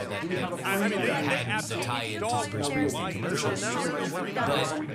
I mean, they they absolutely dog walked the Lions a couple weeks ago. wasn't even close.